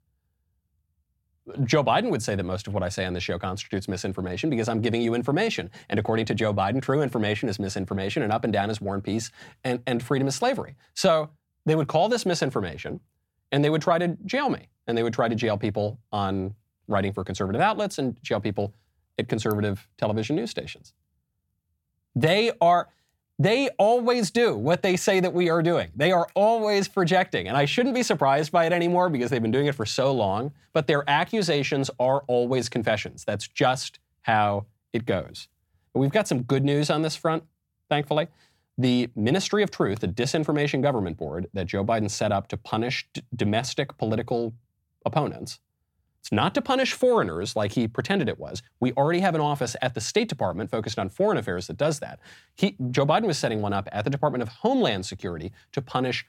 Joe Biden would say that most of what I say on this show constitutes misinformation because I'm giving you information. And according to Joe Biden, true information is misinformation and up and down is war and peace and, and freedom is slavery. So they would call this misinformation and they would try to jail me. And they would try to jail people on writing for conservative outlets and jail people at conservative television news stations. They are—they always do what they say that we are doing. They are always projecting, and I shouldn't be surprised by it anymore because they've been doing it for so long. But their accusations are always confessions. That's just how it goes. But we've got some good news on this front, thankfully. The Ministry of Truth, the disinformation government board that Joe Biden set up to punish d- domestic political opponents. it's not to punish foreigners like he pretended it was. we already have an office at the state department focused on foreign affairs that does that. He, joe biden was setting one up at the department of homeland security to punish